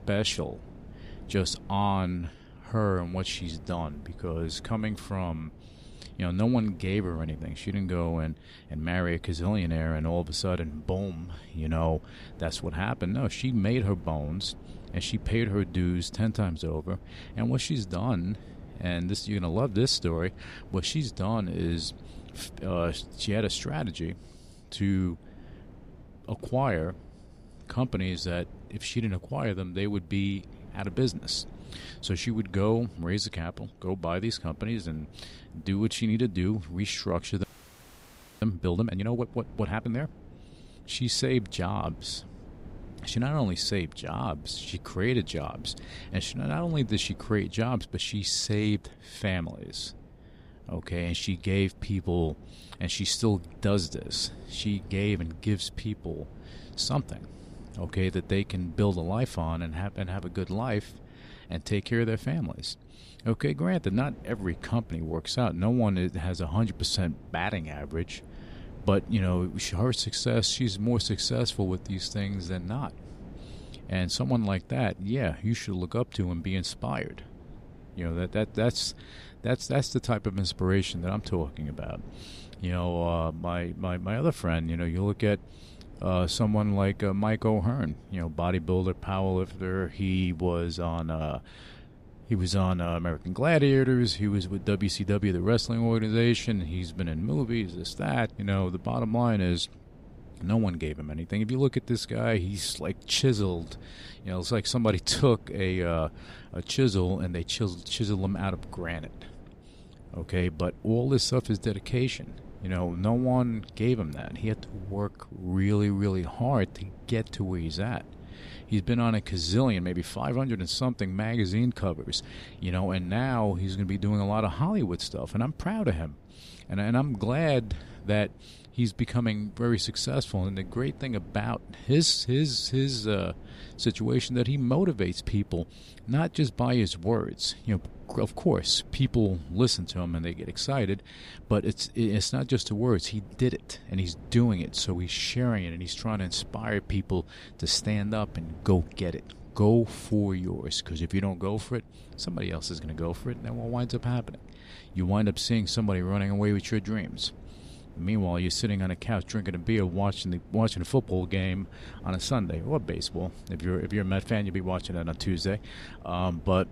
just on her and what she's done because coming from you know no one gave her anything. She didn't go and and marry a gazillionaire and all of a sudden boom. You know that's what happened. No, she made her bones. And she paid her dues 10 times over. And what she's done, and this you're going to love this story, what she's done is uh, she had a strategy to acquire companies that, if she didn't acquire them, they would be out of business. So she would go raise the capital, go buy these companies, and do what she needed to do restructure them, build them. And you know what, what, what happened there? She saved jobs she not only saved jobs she created jobs and she not only did she create jobs but she saved families okay and she gave people and she still does this she gave and gives people something okay that they can build a life on and have and have a good life and take care of their families okay granted not every company works out no one has a hundred percent batting average but you know her success. She's more successful with these things than not. And someone like that, yeah, you should look up to and be inspired. You know that, that that's that's that's the type of inspiration that I'm talking about. You know, uh, my my my other friend. You know, you look at uh, someone like uh, Mike O'Hearn. You know, bodybuilder, powerlifter. He was on. Uh, he was on uh, American Gladiators. He was with WCW, the wrestling organization. He's been in movies, this, that. You know, the bottom line is, no one gave him anything. If you look at this guy, he's like chiseled. You know, it's like somebody took a uh, a chisel and they chiseled, chiseled him out of granite. Okay, but all this stuff is dedication. You know, no one gave him that. He had to work really, really hard to get to where he's at. He's been on a gazillion, maybe five hundred and something magazine covers, you know, and now he's gonna be doing a lot of Hollywood stuff. And I'm proud of him. And and I'm glad that he's becoming very successful. And the great thing about his his his uh situation that he motivates people not just by his words, you know. Of course, people listen to him, and they get excited, but it's it's not just the words he did it, and he's doing it, so he's sharing it, and he's trying to inspire people to stand up and go get it go for yours because if you don't go for it, somebody else is going to go for it, and then what winds up happening. You wind up seeing somebody running away with your dreams. Meanwhile, you're sitting on a couch drinking a beer watching the watching a football game on a Sunday or baseball if you're if you're a Met fan, you'll be watching that on tuesday um but